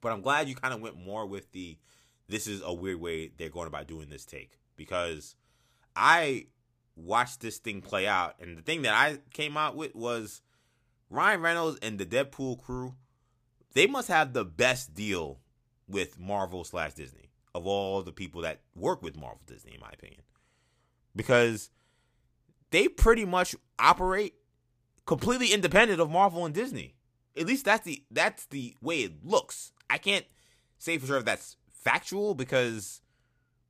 But I'm glad you kind of went more with the. This is a weird way they're going about doing this take because I. Watch this thing play out. and the thing that I came out with was Ryan Reynolds and the Deadpool crew they must have the best deal with Marvel slash Disney of all the people that work with Marvel Disney, in my opinion because they pretty much operate completely independent of Marvel and Disney. at least that's the that's the way it looks. I can't say for sure if that's factual because